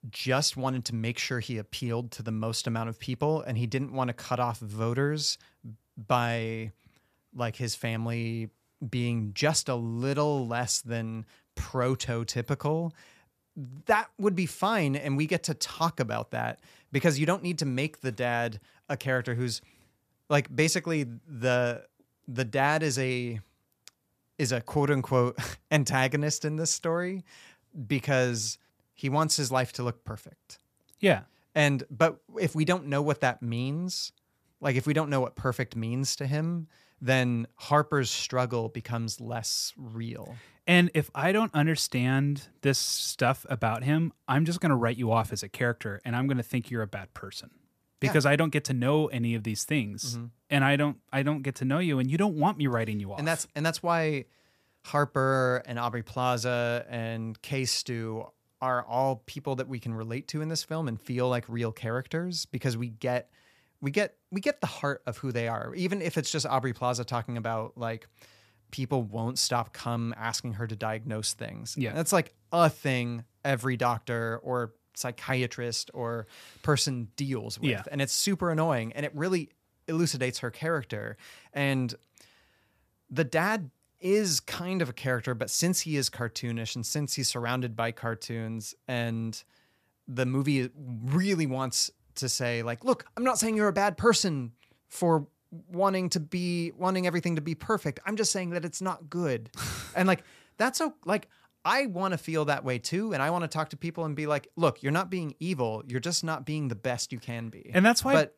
just wanted to make sure he appealed to the most amount of people and he didn't want to cut off voters by like his family being just a little less than prototypical that would be fine and we get to talk about that because you don't need to make the dad a character who's like basically the the dad is a is a quote unquote antagonist in this story because he wants his life to look perfect. Yeah. And, but if we don't know what that means, like if we don't know what perfect means to him, then Harper's struggle becomes less real. And if I don't understand this stuff about him, I'm just going to write you off as a character and I'm going to think you're a bad person. Because yeah. I don't get to know any of these things, mm-hmm. and I don't, I don't get to know you, and you don't want me writing you off, and that's and that's why Harper and Aubrey Plaza and Kay Stew are all people that we can relate to in this film and feel like real characters because we get, we get, we get the heart of who they are, even if it's just Aubrey Plaza talking about like people won't stop come asking her to diagnose things. Yeah, and that's like a thing every doctor or. Psychiatrist or person deals with. Yeah. And it's super annoying and it really elucidates her character. And the dad is kind of a character, but since he is cartoonish and since he's surrounded by cartoons, and the movie really wants to say, like, look, I'm not saying you're a bad person for wanting to be, wanting everything to be perfect. I'm just saying that it's not good. and like, that's so, like, i want to feel that way too and i want to talk to people and be like look you're not being evil you're just not being the best you can be and that's why but